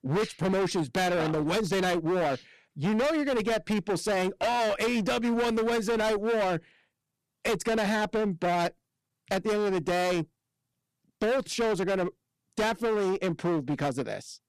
which promotion is better wow. in the Wednesday night war. You know you're gonna get people saying, Oh, AEW won the Wednesday night war. It's gonna happen, but at the end of the day, both shows are gonna definitely improve because of this.